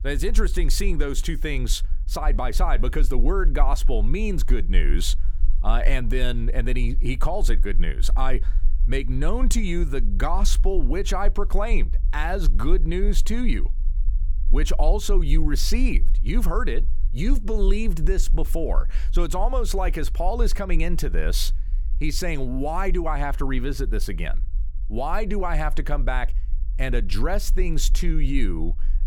It's interesting seeing those two things side by side because the word gospel means good news, uh, and then and then he he calls it good news. I. Make known to you the gospel which I proclaimed as good news to you, which also you received. You've heard it. You've believed this before. So it's almost like as Paul is coming into this, he's saying, Why do I have to revisit this again? Why do I have to come back and address things to you